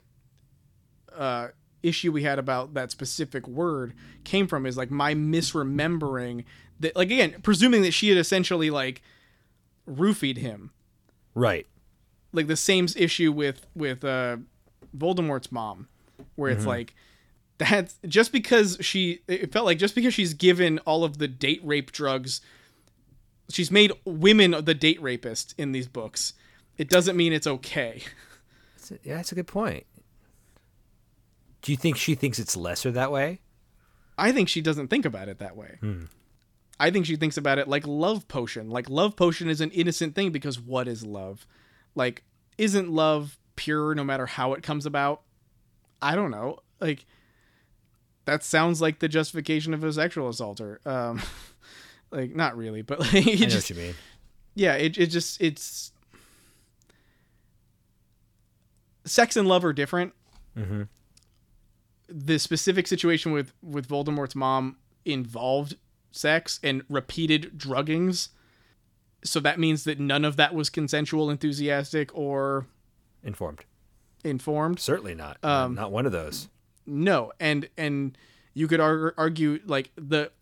uh Issue we had about that specific word came from is like my misremembering that, like, again, presuming that she had essentially like roofied him. Right. Like the same issue with with uh Voldemort's mom, where mm-hmm. it's like that's just because she, it felt like just because she's given all of the date rape drugs, she's made women the date rapist in these books, it doesn't mean it's okay. That's a, yeah, that's a good point. Do you think she thinks it's lesser that way? I think she doesn't think about it that way. Hmm. I think she thinks about it like love potion. Like love potion is an innocent thing because what is love? Like, isn't love pure no matter how it comes about? I don't know. Like that sounds like the justification of a sexual assaulter. Um, like not really, but like it I know just, what you mean. Yeah, it it just it's Sex and love are different. Mm-hmm the specific situation with, with Voldemort's mom involved sex and repeated druggings. So that means that none of that was consensual, enthusiastic, or informed, informed. Certainly not. Um, not one of those. No. And, and you could argue, argue like